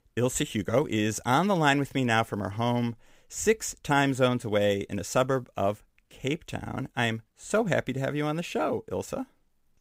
Ilsa Hugo is on the line with me now from her home, six time zones away in a suburb of Cape Town. I am so happy to have you on the show, Ilsa.